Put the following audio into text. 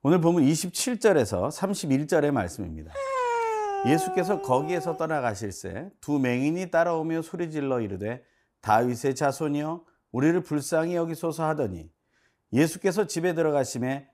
오늘 보면 27절에서 31절의 말씀입니다. 예수께서 거기에서 떠나가실 때두 맹인이 따라오며 소리 질러 이르되 다윗의 자손이여 우리를 불쌍히 여기소서 하더니 예수께서 집에 들어가심에